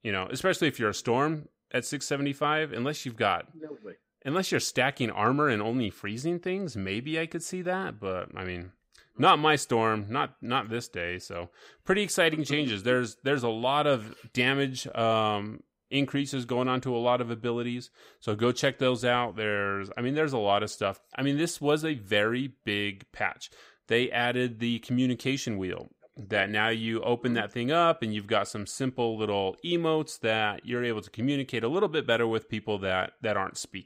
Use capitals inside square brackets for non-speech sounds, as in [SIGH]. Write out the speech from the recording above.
you know, especially if you're a storm at 675, unless you've got, exactly. unless you're stacking armor and only freezing things, maybe I could see that. But I mean, not my storm, not, not this day. So pretty exciting changes. [LAUGHS] there's, there's a lot of damage. Um, Increases going on to a lot of abilities. So go check those out. There's, I mean, there's a lot of stuff. I mean, this was a very big patch. They added the communication wheel that now you open that thing up and you've got some simple little emotes that you're able to communicate a little bit better with people that, that aren't